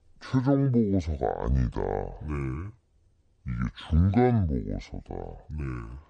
최종 보고서가 아니다. 네. 이게 중간 보고서다. 네.